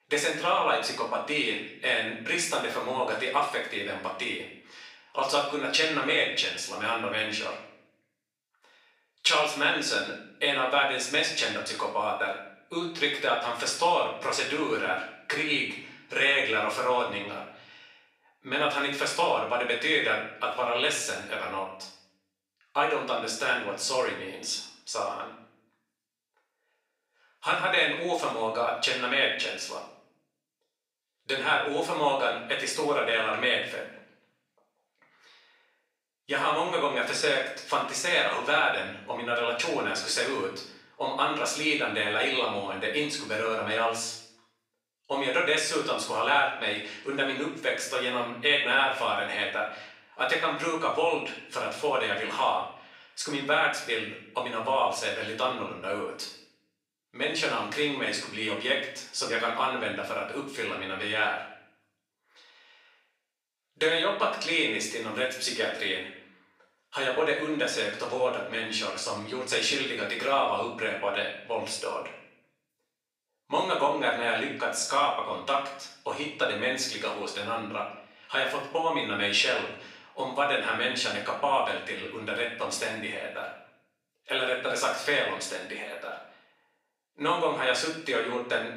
Det centrala i psykopati är en bristande förmåga till affektiv empati alltså att kunna känna medkänsla med andra människor. Charles Manson, en av världens mest kända psykopater uttryckte att han förstår procedurer, krig, regler och förordningar men att han inte förstår vad det betyder att vara ledsen över något. I don't understand what sorry means, sa han. Han hade en oförmåga att känna medkänsla. Den här oförmågan är till stora delar medfödd. Jag har många gånger försökt fantisera hur världen och mina relationer skulle se ut om andras lidande eller illamående inte skulle beröra mig alls. Om jag då dessutom skulle ha lärt mig under min uppväxt och genom egna erfarenheter att jag kan bruka våld för att få det jag vill ha skulle min världsbild och mina val se väldigt annorlunda ut. Människorna omkring mig skulle bli objekt som jag kan använda för att uppfylla mina begär. Då jag jobbat kliniskt inom rättspsykiatrin har jag både undersökt och vårdat människor som gjort sig skyldiga till grava och upprepade våldsdåd. Många gånger när jag lyckats skapa kontakt och hitta det mänskliga hos den andra har jag fått påminna mig själv om vad den här människan är kapabel till under rätt omständigheter. Eller rättare sagt felomständigheter. Någon gång har jag suttit och gjort en